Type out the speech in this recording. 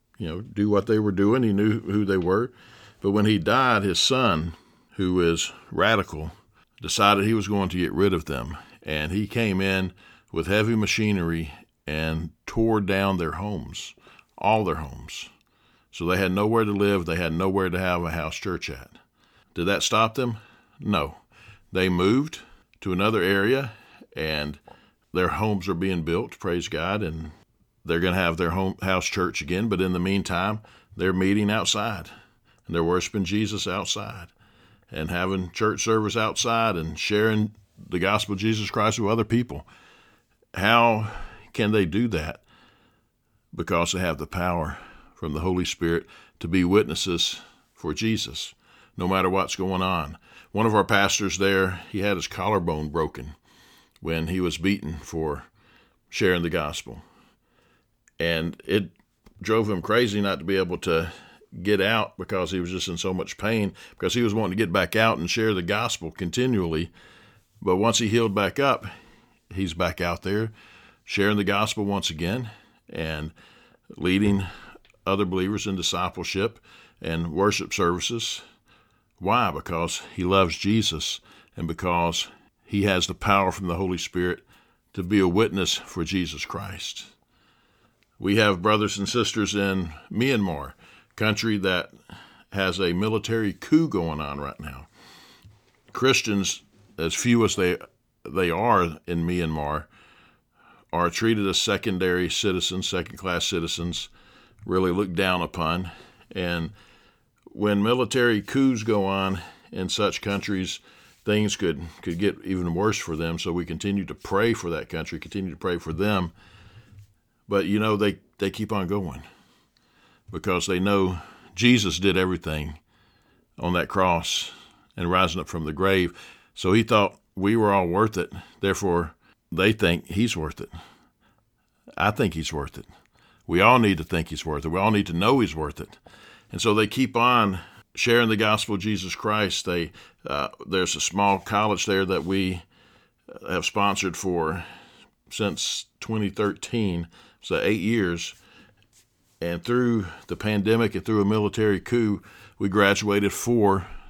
you know do what they were doing he knew who they were but when he died his son who is radical decided he was going to get rid of them and he came in with heavy machinery and tore down their homes all their homes so they had nowhere to live they had nowhere to have a house church at did that stop them no they moved to another area and their homes are being built praise god and they're going to have their home house church again but in the meantime they're meeting outside and they're worshipping jesus outside and having church service outside and sharing the gospel of jesus christ with other people how can they do that because they have the power from the holy spirit to be witnesses for jesus no matter what's going on one of our pastors there he had his collarbone broken when he was beaten for sharing the gospel. And it drove him crazy not to be able to get out because he was just in so much pain, because he was wanting to get back out and share the gospel continually. But once he healed back up, he's back out there sharing the gospel once again and leading other believers in discipleship and worship services. Why? Because he loves Jesus and because. He has the power from the Holy Spirit to be a witness for Jesus Christ. We have brothers and sisters in Myanmar, a country that has a military coup going on right now. Christians, as few as they they are in Myanmar, are treated as secondary citizens, second-class citizens, really looked down upon, and when military coups go on in such countries. Things could, could get even worse for them. So we continue to pray for that country, continue to pray for them. But you know, they, they keep on going because they know Jesus did everything on that cross and rising up from the grave. So he thought we were all worth it. Therefore, they think he's worth it. I think he's worth it. We all need to think he's worth it. We all need to know he's worth it. And so they keep on. Sharing the gospel of Jesus Christ. They, uh, there's a small college there that we have sponsored for since 2013, so eight years. And through the pandemic and through a military coup, we graduated four